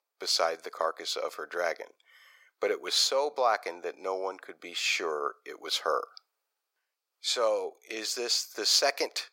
beside the carcass of her dragon. But it was so blackened that no one could be sure it was her. So is this the second